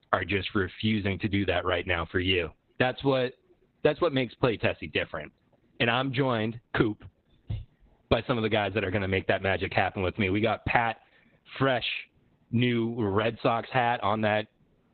are just refusing to do that right now for you. That's what that's what makes Playtessie different. And I'm joined, Coop, by some of the guys that are gonna make that magic happen with me. We got Pat fresh, new Red Sox hat on that